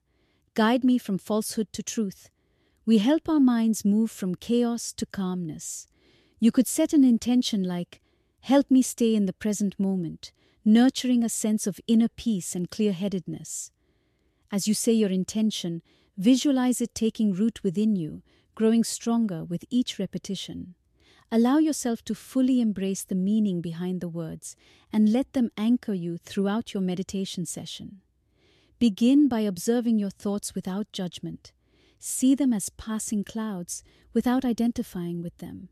Guide me from falsehood to truth, we help our minds move from chaos to calmness. You could set an intention like, Help me stay in the present moment, nurturing a sense of inner peace and clear headedness. As you say your intention, Visualize it taking root within you, growing stronger with each repetition. Allow yourself to fully embrace the meaning behind the words and let them anchor you throughout your meditation session. Begin by observing your thoughts without judgment. See them as passing clouds without identifying with them.